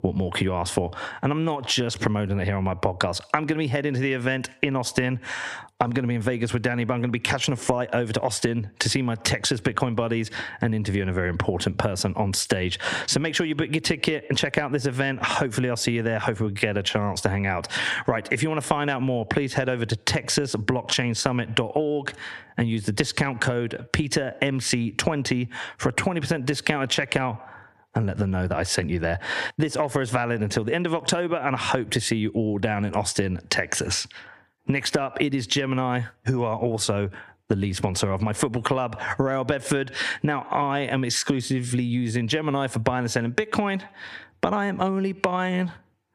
What more can you ask for? And I'm not just promoting it here on my podcast. I'm going to be heading to the event in Austin. I'm going to be in Vegas with Danny, but I'm going to be catching a flight over to Austin to see my Texas Bitcoin buddies and interviewing a very important person on stage. So make sure you book your ticket and check out this event. Hopefully, I'll see you there. Hopefully, we'll get a chance to hang out. Right. If you want to find out more, please head over to TexasBlockchainSummit.org and use the discount code PETERMC20 for a 20% discount at checkout and let them know that I sent you there. This offer is valid until the end of October, and I hope to see you all down in Austin, Texas. Next up, it is Gemini, who are also the lead sponsor of my football club, Rail Bedford. Now, I am exclusively using Gemini for buying and selling Bitcoin, but I am only buying.